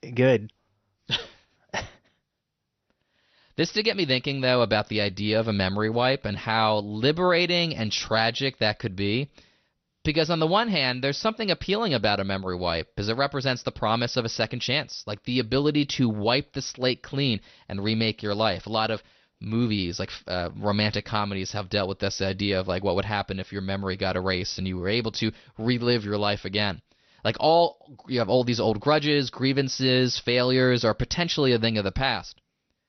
good. this did get me thinking, though, about the idea of a memory wipe and how liberating and tragic that could be because on the one hand there's something appealing about a memory wipe because it represents the promise of a second chance like the ability to wipe the slate clean and remake your life a lot of movies like uh, romantic comedies have dealt with this idea of like what would happen if your memory got erased and you were able to relive your life again like all you have all these old grudges grievances failures are potentially a thing of the past